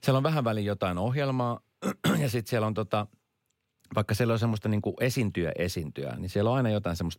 siellä on vähän väliin jotain ohjelmaa ja sitten siellä on tota, vaikka siellä on semmoista niin esiintyä esiintyä, niin siellä on aina jotain